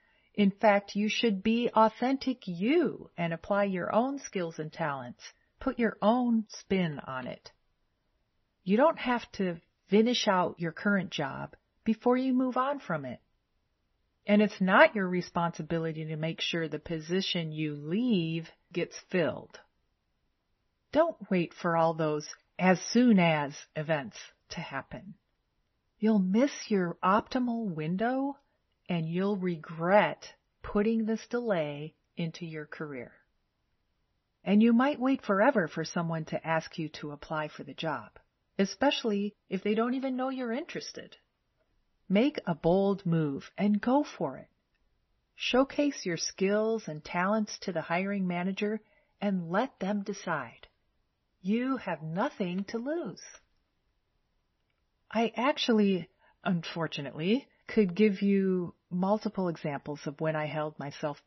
In fact, you should be authentic you and apply your own skills and talents. Put your own spin on it. You don't have to finish out your current job before you move on from it. And it's not your responsibility to make sure the position you leave gets filled. Don't wait for all those as soon as events to happen. You'll miss your optimal window and you'll regret putting this delay into your career. And you might wait forever for someone to ask you to apply for the job, especially if they don't even know you're interested. Make a bold move and go for it. Showcase your skills and talents to the hiring manager and let them decide. You have nothing to lose. I actually, unfortunately, could give you multiple examples of when I held myself